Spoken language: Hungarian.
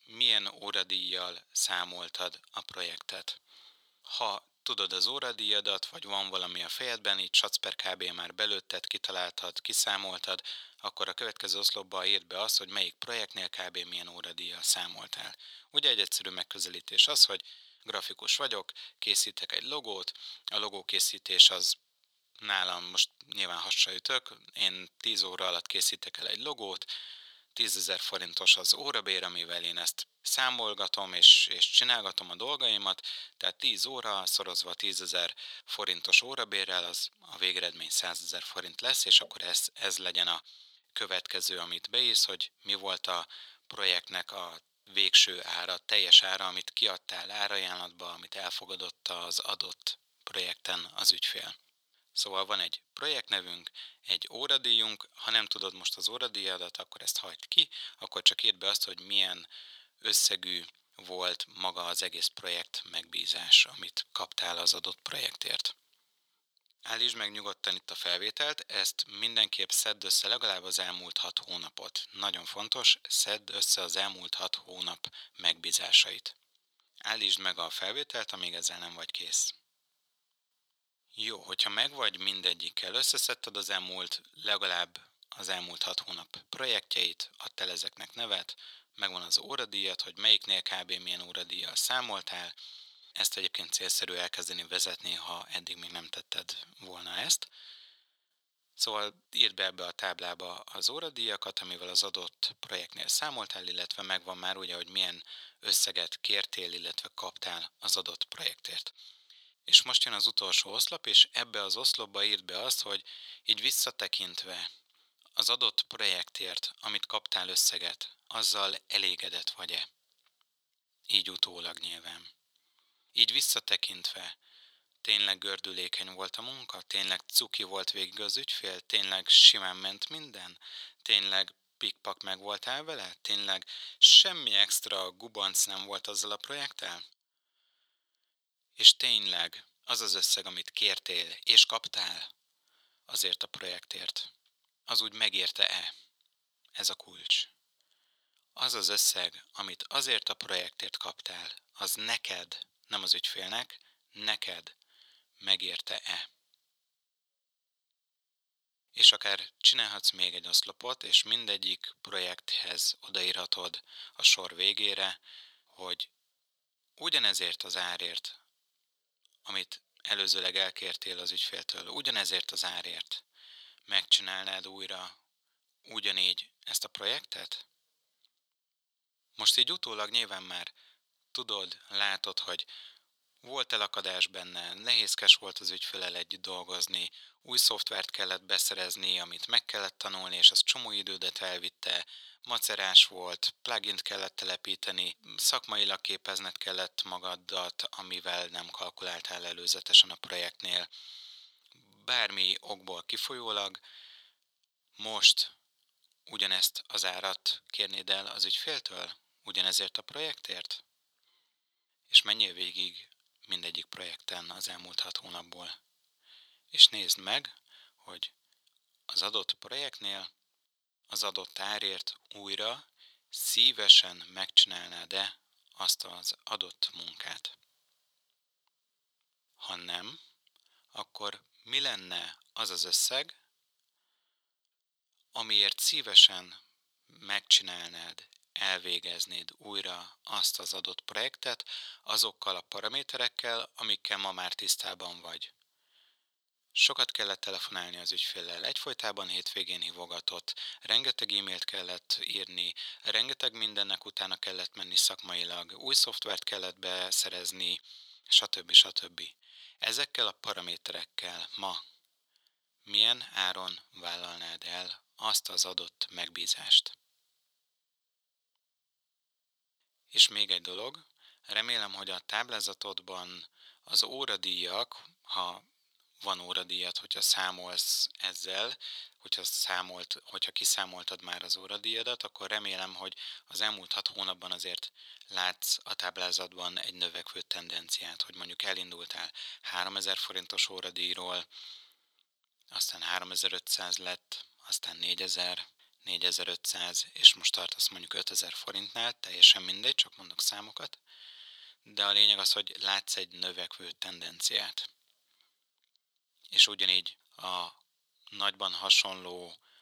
milyen óradíjjal számoltad a projektet. Ha tudod az óradíjadat, vagy van valami a fejedben, így satsz kb. már belőtted, kitaláltad, kiszámoltad, akkor a következő oszlopba írd be azt, hogy melyik projektnél kb. milyen óradíja számoltál. Ugye egy egyszerű megközelítés az, hogy grafikus vagyok, készítek egy logót, a logókészítés az nálam most nyilván jutok, én 10 óra alatt készítek el egy logót, 10.000 forintos az órabér, amivel én ezt számolgatom és, és, csinálgatom a dolgaimat, tehát 10 óra szorozva 10 forintos órabérrel, az a végeredmény 100 forint lesz, és akkor ez, ez legyen a következő, amit beísz, hogy mi volt a projektnek a végső ára, teljes ára, amit kiadtál árajánlatba, amit elfogadott az adott projekten az ügyfél. Szóval van egy projektnevünk, egy óradíjunk, ha nem tudod most az óradíjadat, akkor ezt hagyd ki, akkor csak írd be azt, hogy milyen összegű volt maga az egész projekt megbízás, amit kaptál az adott projektért. Állítsd meg nyugodtan itt a felvételt, ezt mindenképp szedd össze legalább az elmúlt hat hónapot. Nagyon fontos, szedd össze az elmúlt hat hónap megbízásait. Állítsd meg a felvételt, amíg ezzel nem vagy kész. Jó, hogyha megvagy mindegyikkel, összeszedted az elmúlt, legalább az elmúlt hat hónap projektjeit, adtál ezeknek nevet, megvan az óradíjat, hogy melyiknél kb. milyen óradíjjal számoltál. Ezt egyébként célszerű elkezdeni vezetni, ha eddig még nem tetted volna ezt. Szóval írd be ebbe a táblába az óradíjakat, amivel az adott projektnél számoltál, illetve megvan már ugye, hogy milyen összeget kértél, illetve kaptál az adott projektért. És most jön az utolsó oszlop, és ebbe az oszlopba írd be azt, hogy így visszatekintve az adott projektért, amit kaptál összeget, azzal elégedett vagy-e? Így utólag nyilván. Így visszatekintve, tényleg gördülékeny volt a munka? Tényleg cuki volt végig az ügyfél? Tényleg simán ment minden? Tényleg pikpak meg voltál vele? Tényleg semmi extra gubanc nem volt azzal a projekttel? És tényleg az az összeg, amit kértél és kaptál azért a projektért, az úgy megérte-e ez a kulcs? Az az összeg, amit azért a projektért kaptál, az neked, nem az ügyfélnek, neked megérte-e. És akár csinálhatsz még egy oszlopot, és mindegyik projekthez odaírhatod a sor végére, hogy ugyanezért az árért, amit előzőleg elkértél az ügyféltől, ugyanezért az árért megcsinálnád újra ugyanígy ezt a projektet. Most így utólag nyilván már tudod, látod, hogy volt elakadás benne, nehézkes volt az ügyfelel együtt dolgozni, új szoftvert kellett beszerezni, amit meg kellett tanulni, és az csomó idődet elvitte, macerás volt, plugin kellett telepíteni, szakmailag képezned kellett magadat, amivel nem kalkuláltál előzetesen a projektnél. Bármi okból kifolyólag, most ugyanezt az árat kérnéd el az ügyféltől? ugyanezért a projektért? És menjél végig mindegyik projekten az elmúlt hat hónapból. És nézd meg, hogy az adott projektnél az adott árért újra szívesen megcsinálnád-e azt az adott munkát. Ha nem, akkor mi lenne az az összeg, amiért szívesen megcsinálnád Elvégeznéd újra azt az adott projektet azokkal a paraméterekkel, amikkel ma már tisztában vagy. Sokat kellett telefonálni az ügyféllel, egyfolytában hétvégén hívogatott, rengeteg e-mailt kellett írni, rengeteg mindennek utána kellett menni szakmailag, új szoftvert kellett beszerezni, stb. stb. Ezekkel a paraméterekkel ma milyen áron vállalnád el azt az adott megbízást? És még egy dolog, remélem, hogy a táblázatodban az óradíjak, ha van óradíjat, hogyha számolsz ezzel, hogyha, számolt, hogyha kiszámoltad már az óradíjadat, akkor remélem, hogy az elmúlt hat hónapban azért látsz a táblázatban egy növekvő tendenciát, hogy mondjuk elindultál 3000 forintos óradíjról, aztán 3500 lett, aztán 4000, 4500 és most tartasz mondjuk 5000 forintnál, teljesen mindegy, csak mondok számokat. De a lényeg az, hogy látsz egy növekvő tendenciát. És ugyanígy a nagyban hasonló